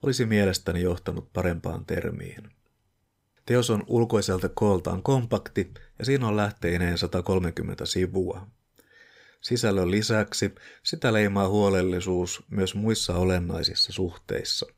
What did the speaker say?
olisi mielestäni johtanut parempaan termiin. Teos on ulkoiselta kooltaan kompakti ja siinä on lähteineen 130 sivua. Sisällön lisäksi sitä leimaa huolellisuus myös muissa olennaisissa suhteissa.